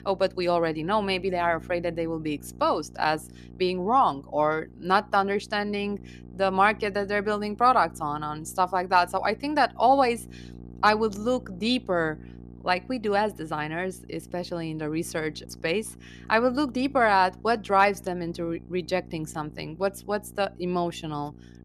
oh but we already know maybe they are afraid that they will be exposed as being wrong or not understanding the market that they're building products on on stuff like that so i think that always i would look deeper like we do as designers especially in the research space i would look deeper at what drives them into re- rejecting something what's what's the emotional